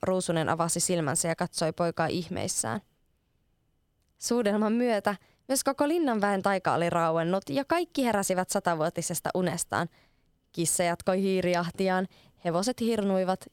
Ruusunen avasi silmänsä ja katsoi poikaa ihmeissään. Suudelman myötä myös koko linnan väen taika oli rauennut ja kaikki heräsivät satavuotisesta unestaan. Kissa jatkoi hiiriahtiaan, hevoset hirnuivat